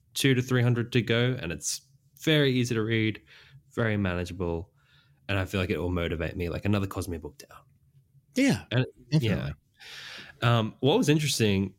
2 to 300 to go and it's very easy to read. Very manageable, and I feel like it will motivate me. Like another cosme book down. Yeah, and, yeah. Um, what was interesting